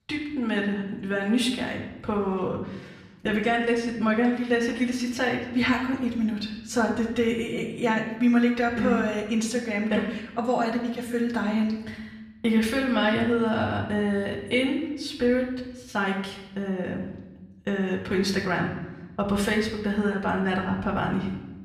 dybden med det, være nysgerrig på... Jeg vil gerne, læse et, må jeg gerne lige læse et lille citat. Vi har kun et minut, så det, det, jeg, jeg, vi må lægge det op på uh-huh. uh, Instagram. Du, ja. Og hvor er det, vi kan følge dig, hen? I kan følge mig, jeg hedder En uh, Spirit Psych uh, uh, på Instagram. Og på Facebook, der hedder jeg bare Nadra Pavani. Uh,